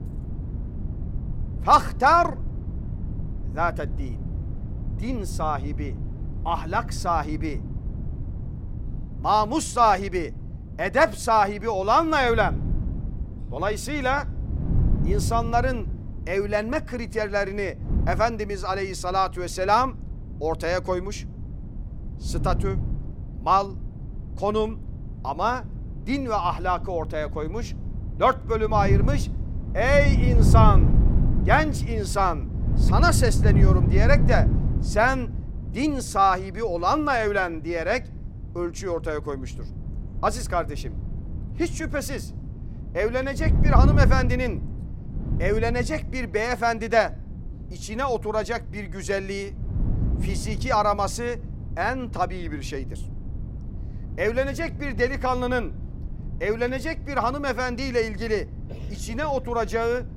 Fakhter zâted din. Din sahibi, ahlak sahibi, mamus sahibi, edep sahibi olanla evlen. Dolayısıyla insanların evlenme kriterlerini Efendimiz Aleyhisselatü Vesselam ortaya koymuş. Statü, mal, konum ama din ve ahlakı ortaya koymuş. Dört bölümü ayırmış. Ey insan, genç insan, sana sesleniyorum diyerek de sen din sahibi olanla evlen diyerek ölçüyü ortaya koymuştur. Aziz kardeşim hiç şüphesiz evlenecek bir hanımefendinin evlenecek bir beyefendi de içine oturacak bir güzelliği fiziki araması en tabii bir şeydir. Evlenecek bir delikanlının evlenecek bir hanımefendiyle ilgili içine oturacağı